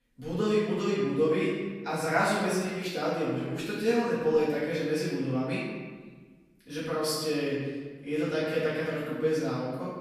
budovy, budovy, budovy a zrazu medzi nimi štadión. Že už to tehlené pole je také, že medzi budovami, že proste je to také, taká trošku pes na oko.